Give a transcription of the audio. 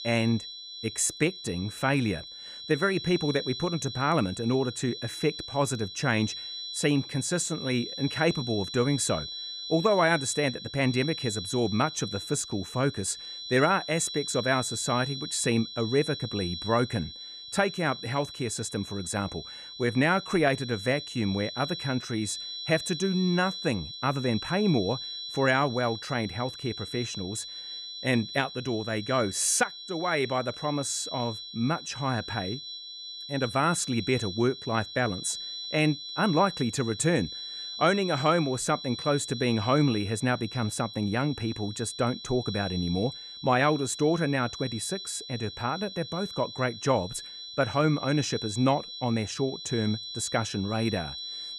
and expecting failure. The very people that we put into Parliament in order to effect positive change seem consistently incapable of doing so. Although I understand that the pandemic has absorbed much of the fiscal focus, there are aspects of our society which seem irrevocably broken. Take out the healthcare system, for example. We've now created a vacuum where other countries have to do nothing other than pay more for our well trained healthcare professionals, and out the door they go, sucked away by the promise of much higher pay and a vastly better work life balance, and unlikely to return. Owning a home or something close to being homely has now become something young people just don't talk about anymore. My eldest daughter, now 26, and her partner, they've both got great jobs, but home ownership is not on their short term discussion radar.